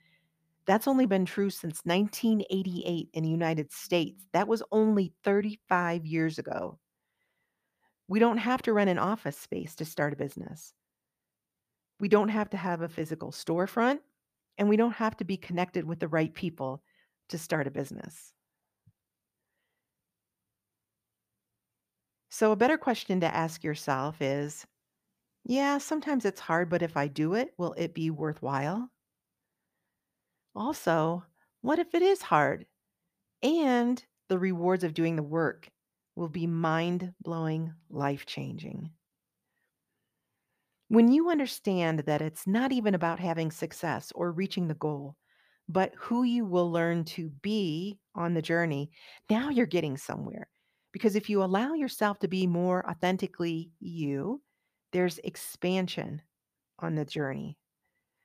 that's only been true since 1988 in the united states. that was only 35 years ago. we don't have to run an office space to start a business. we don't have to have a physical storefront. And we don't have to be connected with the right people to start a business. So, a better question to ask yourself is yeah, sometimes it's hard, but if I do it, will it be worthwhile? Also, what if it is hard? And the rewards of doing the work will be mind blowing, life changing. When you understand that it's not even about having success or reaching the goal, but who you will learn to be on the journey, now you're getting somewhere. Because if you allow yourself to be more authentically you, there's expansion on the journey.